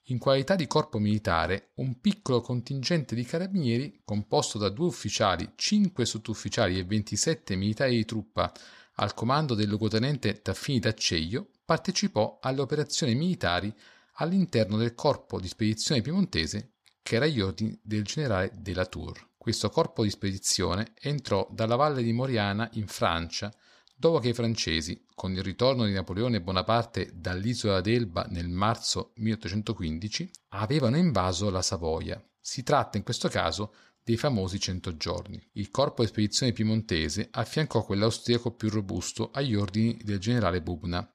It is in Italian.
In qualità di corpo militare, un piccolo contingente di carabinieri composto da due ufficiali, cinque sottufficiali e 27 militari di truppa al comando del luogotenente Taffini d'Acceglio, partecipò alle operazioni militari all'interno del corpo di spedizione piemontese che era gli ordini del generale de la Tour. Questo corpo di spedizione entrò dalla valle di Moriana in Francia dopo che i francesi, con il ritorno di Napoleone Bonaparte dall'isola d'Elba nel marzo 1815, avevano invaso la Savoia. Si tratta in questo caso... Dei famosi cento giorni. Il corpo di spedizione piemontese affiancò quell'austriaco più robusto agli ordini del generale Bubna,